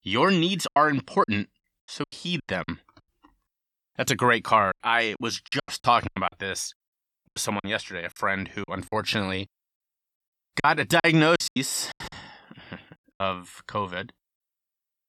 Your needs are important, so heed them. That's a great card. I was just talking about this with someone yesterday, a friend who unfortunately got a diagnosis of COVID.